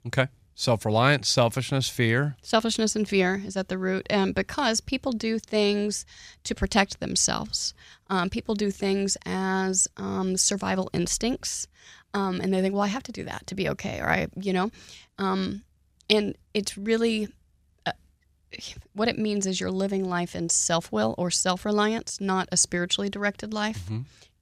okay self-reliance selfishness fear selfishness and fear is at the root and because people do things to protect themselves um, people do things as um, survival instincts um, and they think well i have to do that to be okay or i you know um, and it's really what it means is you're living life in self-will or self-reliance not a spiritually directed life